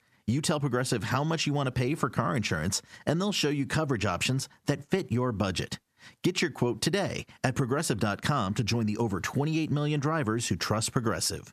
You tell Progressive how much you want to pay for car insurance, and they'll show you coverage options that fit your budget. Get your quote today at progressive.com to join the over 28 million drivers who trust Progressive.